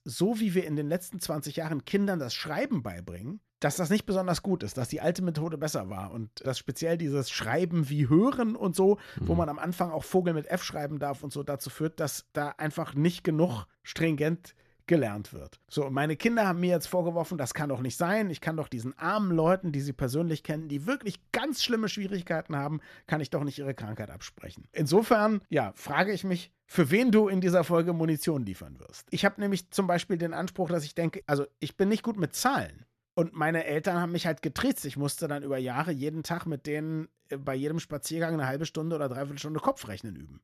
so wie wir in den letzten 20 Jahren Kindern das Schreiben beibringen, dass das nicht besonders gut ist, dass die alte Methode besser war und dass speziell dieses Schreiben wie hören und so, wo man am Anfang auch Vogel mit F schreiben darf und so, dazu führt, dass da einfach nicht genug stringent. Gelernt wird. So, meine Kinder haben mir jetzt vorgeworfen, das kann doch nicht sein. Ich kann doch diesen armen Leuten, die sie persönlich kennen, die wirklich ganz schlimme Schwierigkeiten haben, kann ich doch nicht ihre Krankheit absprechen. Insofern, ja, frage ich mich, für wen du in dieser Folge Munition liefern wirst. Ich habe nämlich zum Beispiel den Anspruch, dass ich denke, also ich bin nicht gut mit Zahlen. Und meine Eltern haben mich halt gedreht Ich musste dann über Jahre jeden Tag mit denen bei jedem Spaziergang eine halbe Stunde oder dreiviertel Stunde Kopfrechnen üben.